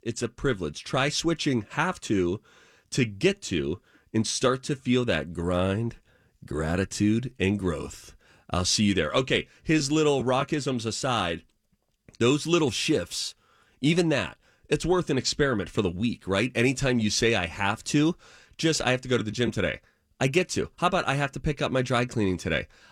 it's a privilege. Try switching have to to get to and start to feel that grind, gratitude, and growth. I'll see you there. Okay. His little rockisms aside, those little shifts, even that. It's worth an experiment for the week, right? Anytime you say, I have to, just I have to go to the gym today. I get to. How about I have to pick up my dry cleaning today?